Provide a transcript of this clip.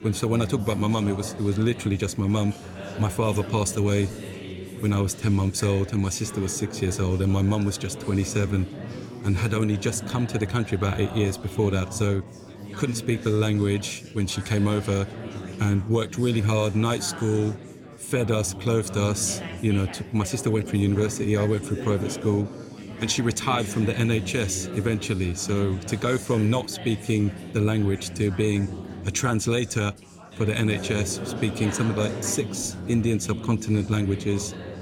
when, so when I talk about my mum, it was, it was literally just my mum. My father passed away when I was 10 months old and my sister was six years old and my mum was just 27 and had only just come to the country about eight years before that. So couldn't speak the language when she came over and worked really hard, night school, fed us, clothed us, you know, took, my sister went through university, I went through private school. And she retired from the NHS eventually. So, to go from not speaking the language to being a translator for the NHS, speaking something like six Indian subcontinent languages,